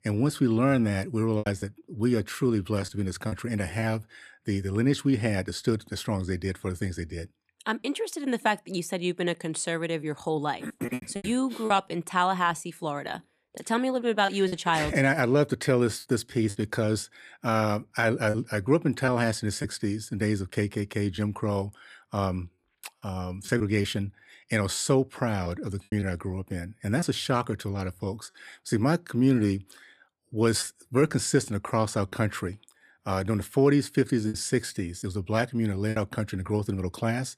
And once we learn that, we realize that we are truly blessed to be in this country and to have the, the lineage we had that stood as strong as they did for the things they did. I'm interested in the fact that you said you've been a conservative your whole life. so you grew up in Tallahassee, Florida. Tell me a little bit about you as a child. And I'd I love to tell this, this piece because uh, I, I I grew up in Tallahassee in the 60s, in days of KKK, Jim Crow, um, um, segregation, and I was so proud of the community I grew up in. And that's a shocker to a lot of folks. See, my community. Was very consistent across our country. Uh, during the 40s, 50s, and 60s, it was a black community that led our country in the growth of the middle class,